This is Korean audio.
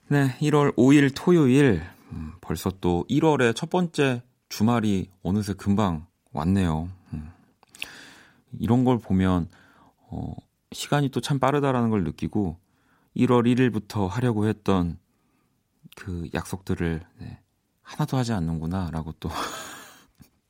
5일 토일일 음, 벌써 또 1월의 첫 번째 주말이 어느새 금방 왔네요. 음. 이런 걸 보면 어, 시간이 또참 빠르다라는 걸 느끼고 1월 1일부터 하려고 했던 그 약속들을 네, 하나도 하지 않는구나라고 또